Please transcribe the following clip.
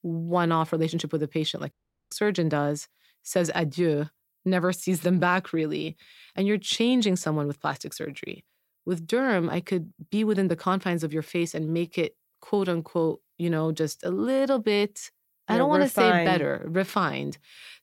one off relationship with a patient like plastic surgeon does, says adieu, never sees them back really. And you're changing someone with plastic surgery. With Derm, I could be within the confines of your face and make it, quote unquote, you know, just a little bit, I, I don't, don't wanna refined. say better, refined